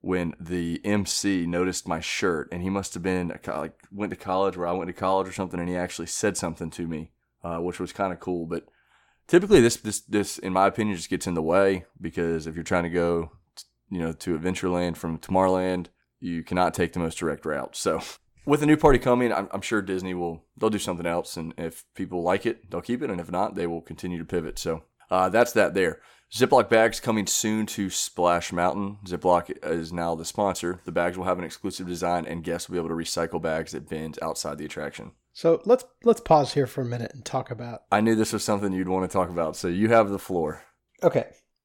when the MC noticed my shirt and he must have been a, like went to college where I went to college or something and he actually said something to me uh which was kind of cool but typically this this this in my opinion just gets in the way because if you're trying to go t- you know to land from Tomorrowland you cannot take the most direct route so with a new party coming, I'm sure Disney will—they'll do something else, and if people like it, they'll keep it, and if not, they will continue to pivot. So uh, that's that there. Ziploc bags coming soon to Splash Mountain. Ziploc is now the sponsor. The bags will have an exclusive design, and guests will be able to recycle bags that bins outside the attraction. So let's let's pause here for a minute and talk about. I knew this was something you'd want to talk about, so you have the floor. Okay,